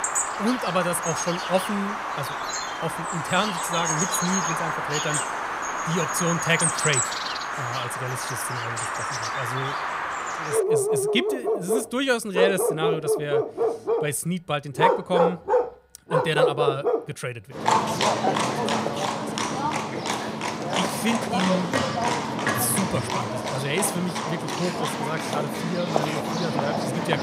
Und aber das auch schon offen, also offen intern sozusagen mit Sneed, mit seinen Vertretern, die Option Tag and Trade äh, als realistisches Szenario besprochen wird. Also es, es, es, gibt, es ist durchaus ein reelles Szenario, dass wir bei Sneed bald den Tag bekommen und der dann aber getradet wird for, oder zum Start der Free Agency. Ich finde ihn super spannend. Also, er ist für mich wirklich hoch, du hast gesagt, gerade vier, meine Nummer vier. Also, es gibt ja